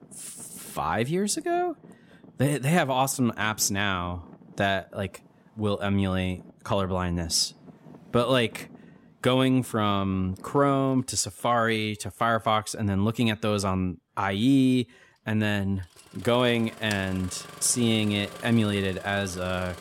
five years ago. They, they have awesome apps now that like will emulate colorblindness, but like going from Chrome to Safari to Firefox and then looking at those on IE and then going and seeing it emulated as a,